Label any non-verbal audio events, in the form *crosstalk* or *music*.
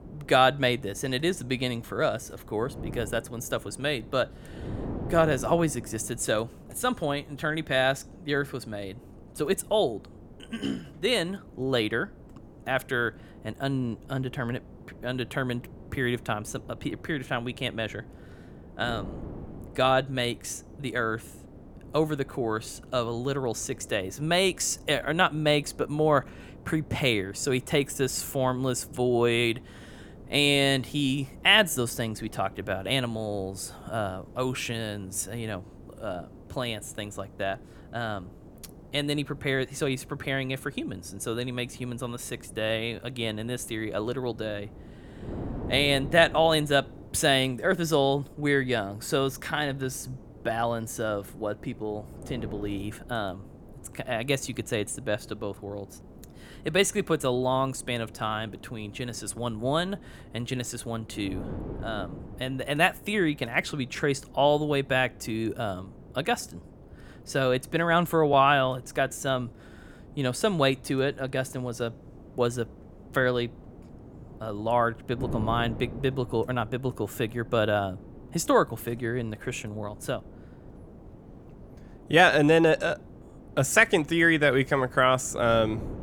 god made this and it is the beginning for us of course because that's when stuff was made but god has always existed so at some point in eternity passed, the earth was made so it's old *clears throat* then later after an un- undetermined, undetermined period of time, a period of time we can't measure, um, God makes the earth over the course of a literal six days, makes, or not makes, but more prepares, so he takes this formless void, and he adds those things we talked about, animals, uh, oceans, you know, uh, plants, things like that, um, and then he prepares, so he's preparing it for humans, and so then he makes humans on the sixth day, again, in this theory, a literal day. And that all ends up saying the Earth is old, we're young. So it's kind of this balance of what people tend to believe. Um, it's, I guess you could say it's the best of both worlds. It basically puts a long span of time between Genesis one one and Genesis one two, um, and and that theory can actually be traced all the way back to um, Augustine. So it's been around for a while. It's got some, you know, some weight to it. Augustine was a was a fairly a large biblical mind, big biblical, or not biblical figure, but a historical figure in the Christian world. So. Yeah. And then a, a second theory that we come across um,